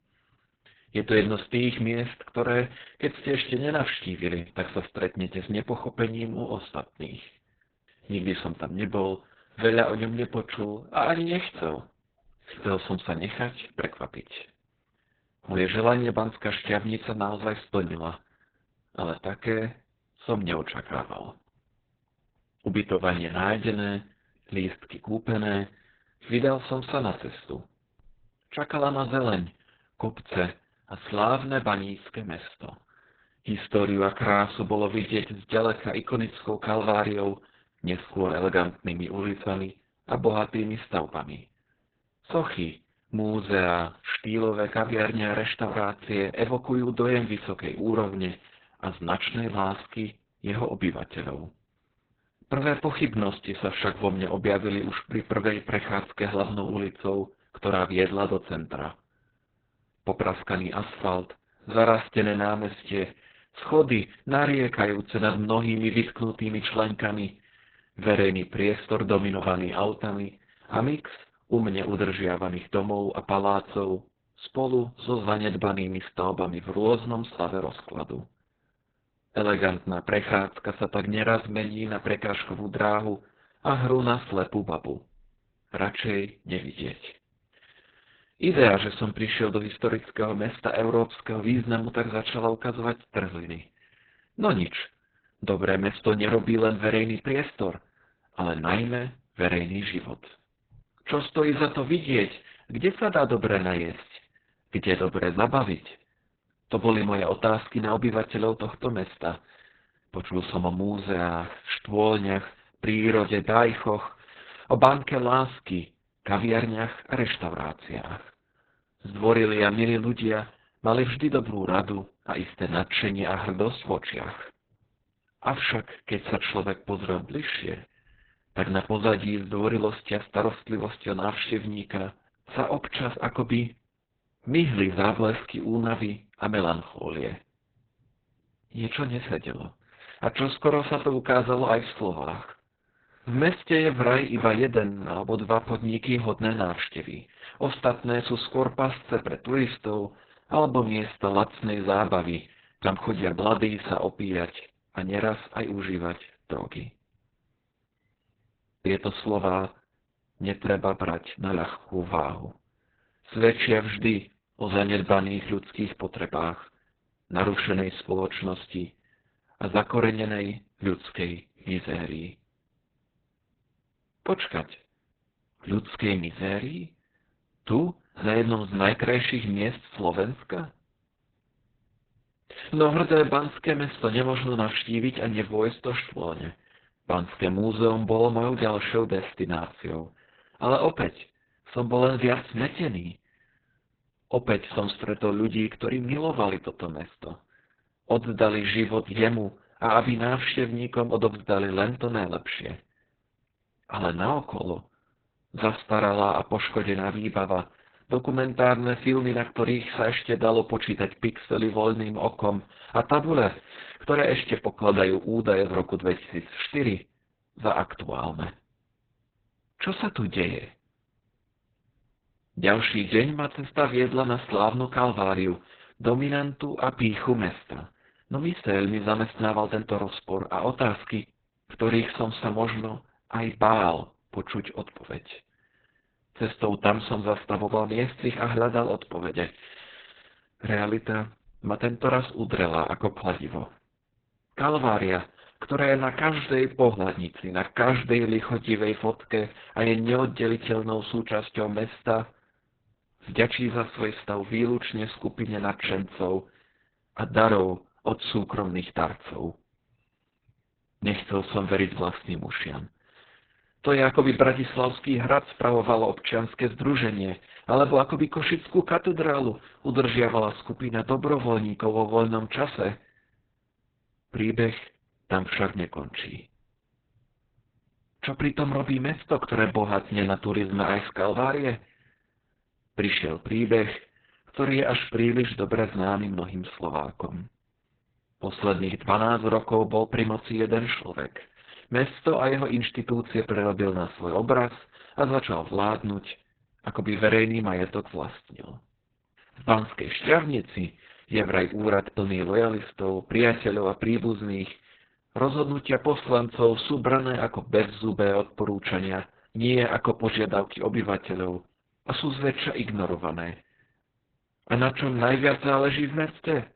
Je to jedno z tých miest, ktoré, keď ste ešte nenavštívili, tak sa stretnete s nepochopením u ostatných. Nikdy som tam nebol, veľa o ňom nepočul a ani nechcel. Chcel som sa nechať prekvapiť. Moje želanie banská šťavnica naozaj splnila, ale také som neočakával. Ubytovanie nájdené, lístky kúpené, vydal som sa na cestu. Čakala ma zeleň, kopce a slávne banícke mesto. Históriu a krásu bolo vidieť z ďaleka ikonickou kalváriou, neskôr elegantnými ulicami a bohatými stavbami. Sochy, Múzeá, štýlové kaviarne a reštaurácie evokujú dojem vysokej úrovne a značnej lásky jeho obyvateľov. Prvé pochybnosti sa však vo mne objavili už pri prvej prechádzke hlavnou ulicou, ktorá viedla do centra. Popraskaný asfalt, zarastené námestie, schody nariekajúce nad mnohými vytknutými členkami, verejný priestor dominovaný autami a mix u mne udržiavaných domov a palácov spolu so zanedbanými stavbami v rôznom stave rozkladu. Elegantná prechádzka sa tak neraz mení na prekážkovú dráhu a hru na slepú babu. Radšej nevidieť. Idea, že som prišiel do historického mesta európskeho významu, tak začala ukazovať trhliny. No nič. Dobré mesto nerobí len verejný priestor, ale najmä verejný život čo stojí za to vidieť, kde sa dá dobre najesť, kde dobre zabaviť. To boli moje otázky na obyvateľov tohto mesta. Počul som o múzeách, štôlňach, prírode, dajchoch, o banke lásky, kaviarniach a reštauráciách. Zdvorili a milí ľudia mali vždy dobrú radu a isté nadšenie a hrdosť v očiach. Avšak, keď sa človek pozrel bližšie, tak na pozadí zdvorilosti a starostlivosťou návštevníka sa občas akoby myhli záblesky únavy a melanchólie. Niečo nesedelo a čo skoro sa to ukázalo aj v slovách. V meste je vraj iba jeden alebo dva podniky hodné návštevy. Ostatné sú skôr pasce pre turistov alebo miesta lacnej zábavy, kam chodia mladí sa opíjať a neraz aj užívať drogy. Tieto slova netreba brať na ľahkú váhu. Svedčia vždy o zanedbaných ľudských potrebách, narušenej spoločnosti a zakorenenej ľudskej mizérii. Počkať, ľudskej mizérii? Tu, na jednom z najkrajších miest Slovenska? No hrdé banské mesto nemožno navštíviť a nevojsť to štôlne – banské múzeum bolo mojou ďalšou destináciou ale opäť som bol len viac smetený opäť som stretol ľudí ktorí milovali toto mesto oddali život jemu a aby návštevníkom odovzdali len to najlepšie ale naokolo zastaralá a poškodená výbava dokumentárne filmy, na ktorých sa ešte dalo počítať pixely voľným okom a tabule, ktoré ešte pokladajú údaje z roku 2004 za aktuálne. Čo sa tu deje? Ďalší deň ma cesta viedla na slávnu kalváriu, dominantu a píchu mesta, no myseľ mi zamestnával tento rozpor a otázky, ktorých som sa možno aj bál počuť odpoveď. Cestou tam som zastavoval miestnych a hľadal odpovede. Realita ma tento raz udrela ako kladivo. Kalvária, ktorá je na každej pohľadnici, na každej lichotivej fotke a je neoddeliteľnou súčasťou mesta, vďačí za svoj stav výlučne skupine nadšencov a darov od súkromných tarcov. Nechcel som veriť vlastným ušiam. To je ako by bratislavský hrad spravovalo občianske združenie alebo ako by košickú katedrálu udržiavala skupina dobrovoľníkov vo voľnom čase. Príbeh tam však nekončí. Čo pri tom robí mesto, ktoré bohatne na turizme aj z Kalvárie? Prišiel príbeh, ktorý je až príliš dobre známy mnohým slovákom. Posledných 12 rokov bol pri moci jeden človek mesto a jeho inštitúcie prerobil na svoj obraz a začal vládnuť, ako by verejný majetok vlastnil. V Banskej šťavnici je vraj úrad plný lojalistov, priateľov a príbuzných, rozhodnutia poslancov sú brané ako bezzubé odporúčania, nie ako požiadavky obyvateľov a sú zväčša ignorované. A na čom najviac záleží v meste?